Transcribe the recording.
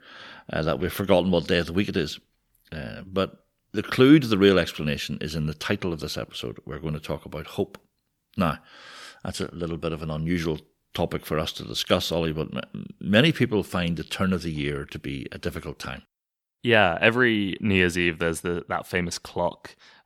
that we've forgotten what day of the week it is. Uh, but the clue to the real explanation is in the title of this episode. We're going to talk about hope. Now, that's a little bit of an unusual topic for us to discuss, Ollie, but m- many people find the turn of the year to be a difficult time yeah every New Year's Eve there's the, that famous clock,